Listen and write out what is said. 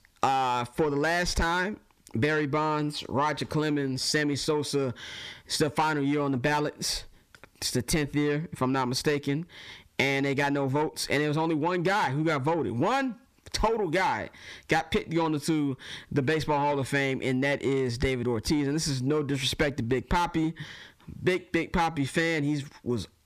for the last time barry bonds roger clemens sammy sosa it's the final year on the ballots it's the 10th year if i'm not mistaken and they got no votes and there was only one guy who got voted one total guy got picked going to the baseball hall of fame and that is david ortiz and this is no disrespect to big poppy big big poppy fan he was